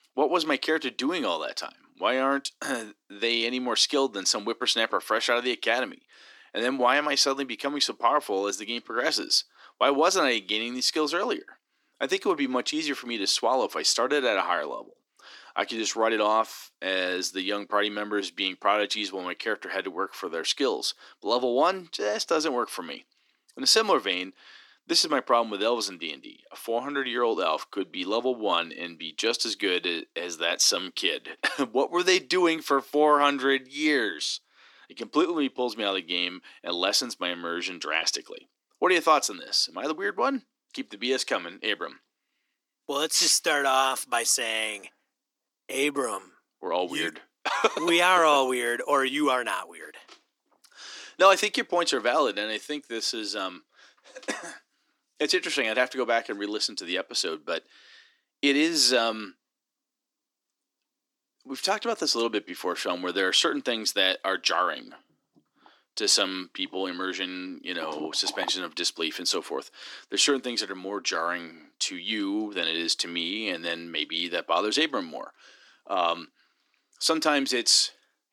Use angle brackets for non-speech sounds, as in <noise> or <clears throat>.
What was my character doing all that time? Why aren't they any more skilled than some whippersnapper fresh out of the academy? And then why am I suddenly becoming so powerful as the game progresses? Why wasn't I gaining these skills earlier? I think it would be much easier for me to swallow if I started at a higher level i could just write it off as the young party members being prodigies while my character had to work for their skills but level 1 just doesn't work for me in a similar vein this is my problem with elves in d&d a 400 year old elf could be level 1 and be just as good as that some kid <laughs> what were they doing for 400 years it completely pulls me out of the game and lessens my immersion drastically what are your thoughts on this am i the weird one keep the bs coming abram well let's just start off by saying abram we're all you, weird <laughs> we are all weird or you are not weird no i think your points are valid and i think this is um <clears throat> it's interesting i'd have to go back and re-listen to the episode but it is um we've talked about this a little bit before sean where there are certain things that are jarring to some people immersion you know suspension of disbelief and so forth there's certain things that are more jarring to you than it is to me and then maybe that bothers abram more um sometimes it's